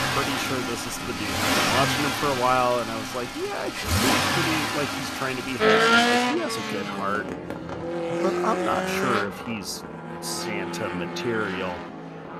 pretty sure this is mm. the dude. I've been watching him for a while, and I was like, yeah, he seems pretty. Like he's trying to be wholesome. Like he has a good heart. But I'm not mm. sure if he's Santa material